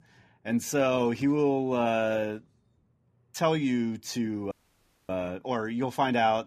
and so he will uh, tell you to, uh, or you'll find out